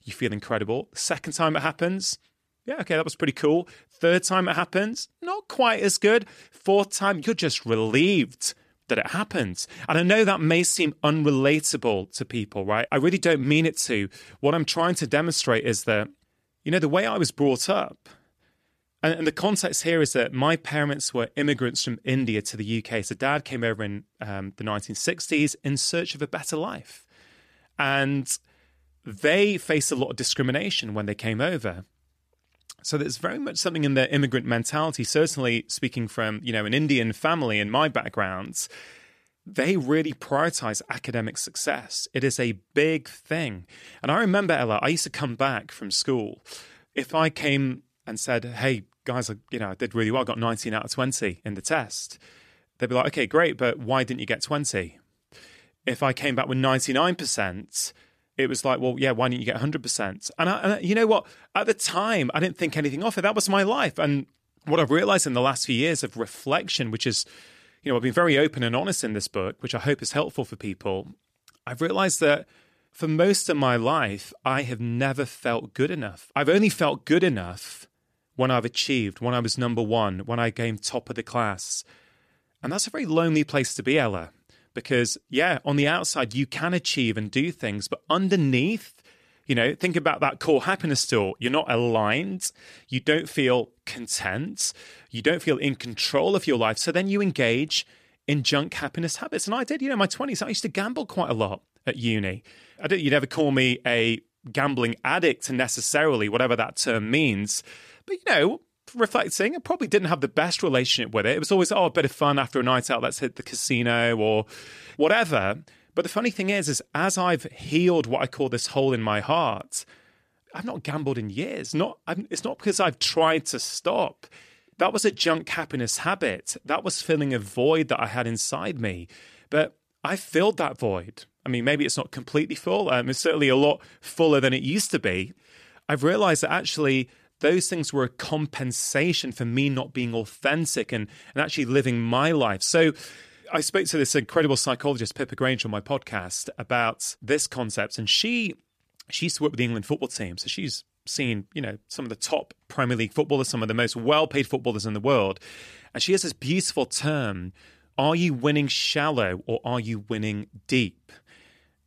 you feel incredible the second time it happens yeah, okay, that was pretty cool. Third time it happens, not quite as good. Fourth time, you're just relieved that it happened. And I know that may seem unrelatable to people, right? I really don't mean it to. What I'm trying to demonstrate is that, you know, the way I was brought up, and, and the context here is that my parents were immigrants from India to the UK. So dad came over in um, the 1960s in search of a better life. And they faced a lot of discrimination when they came over. So there's very much something in their immigrant mentality, certainly speaking from, you know, an Indian family in my background, they really prioritise academic success. It is a big thing. And I remember, Ella, I used to come back from school. If I came and said, hey, guys, you know, I did really well, I got 19 out of 20 in the test. They'd be like, okay, great, but why didn't you get 20? If I came back with 99%, it was like, well, yeah, why don't you get 100%. And, I, and I, you know what? At the time, I didn't think anything of it. That was my life. And what I've realized in the last few years of reflection, which is, you know, I've been very open and honest in this book, which I hope is helpful for people. I've realized that for most of my life, I have never felt good enough. I've only felt good enough when I've achieved, when I was number one, when I gained top of the class. And that's a very lonely place to be, Ella because yeah on the outside you can achieve and do things but underneath you know think about that core happiness store you're not aligned you don't feel content you don't feel in control of your life so then you engage in junk happiness habits and i did you know in my 20s i used to gamble quite a lot at uni i don't you'd ever call me a gambling addict necessarily whatever that term means but you know Reflecting, I probably didn't have the best relationship with it. It was always oh, a bit of fun after a night out. Let's hit the casino or whatever. But the funny thing is, is as I've healed, what I call this hole in my heart, I've not gambled in years. Not I'm, it's not because I've tried to stop. That was a junk happiness habit. That was filling a void that I had inside me. But I filled that void. I mean, maybe it's not completely full. It's mean, certainly a lot fuller than it used to be. I've realised that actually. Those things were a compensation for me not being authentic and, and actually living my life. So I spoke to this incredible psychologist, Pippa Grange, on my podcast, about this concept. And she she used to work with the England football team. So she's seen, you know, some of the top Premier League footballers, some of the most well-paid footballers in the world. And she has this beautiful term, are you winning shallow or are you winning deep?